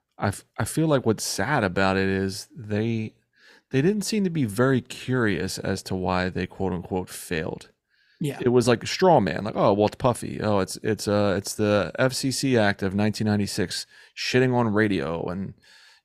i f- i feel like what's sad about it is they they didn't seem to be very curious as to why they quote unquote failed yeah it was like a straw man like oh walt puffy oh it's it's uh it's the fcc act of 1996 shitting on radio and